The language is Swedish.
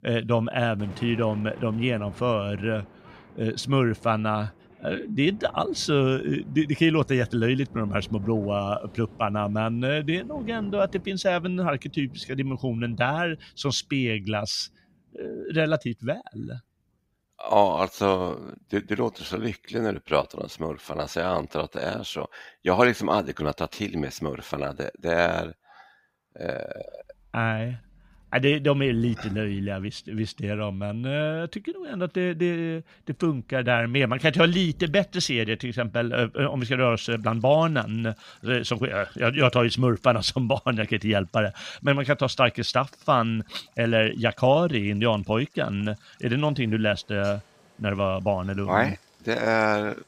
de äventyr de, de genomför, smurfarna. Det är inte alls, det, det kan ju låta jättelöjligt med de här små blåa plupparna, men det är nog ändå att det finns även den här arketypiska dimensionen där som speglas relativt väl. Ja, alltså, du, du låter så lycklig när du pratar om smurfarna, så jag antar att det är så. Jag har liksom aldrig kunnat ta till mig smurfarna, det, det är... Nej... Eh... I... Ja, de är lite löjliga, visst är de, men jag tycker nog ändå att det, det, det funkar där med. Man kan ju ha lite bättre serier, till exempel om vi ska röra oss bland barnen. Som, jag tar ju smurfarna som barn, jag kan inte hjälpa det. Men man kan ta Starke Staffan eller Jakari, indianpojken. Är det någonting du läste när du var barn eller ung? Nej, det har